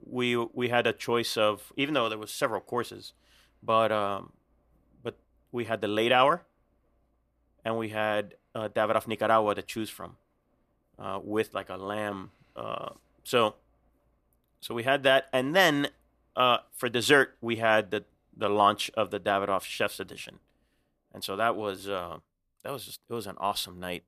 we we had a choice of even though there was several courses but um but we had the late hour and we had uh Davidoff, Nicaragua to choose from uh, with like a lamb uh, so so we had that and then uh, for dessert we had the the launch of the Davidoff chefs edition and so that was uh, that was just, it was an awesome night